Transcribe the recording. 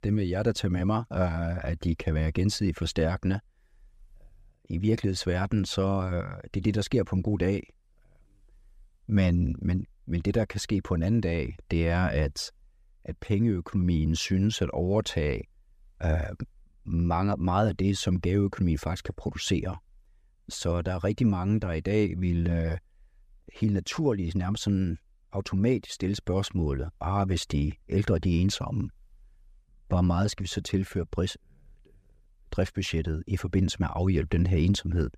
den med jer der tager med mig, at de kan være gensidigt forstærkende i virkelighedsverdenen. Så det er det der sker på en god dag. Men, men, men det der kan ske på en anden dag, det er at at pengeøkonomien synes at overtage. Uh, mange, meget af det, som gaveøkonomien faktisk kan producere. Så der er rigtig mange, der i dag vil øh, helt naturligt, nærmest sådan automatisk stille spørgsmålet, ah, hvis de ældre de er ensomme, hvor meget skal vi så tilføre driftsbudgettet i forbindelse med at afhjælpe den her ensomhed?